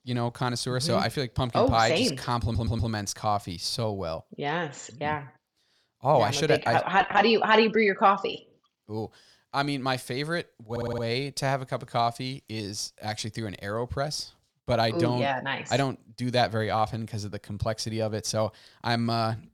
you know, connoisseur. Mm-hmm. So I feel like pumpkin oh, pie same. just complements coffee so well. Yes. Mm-hmm. Yeah. Oh, yeah, I should big. have I, how, how, how do you how do you brew your coffee? Oh. I mean, my favorite way to have a cup of coffee is actually through an AeroPress, but I Ooh, don't yeah, nice. I don't do that very often because of the complexity of it. So, I'm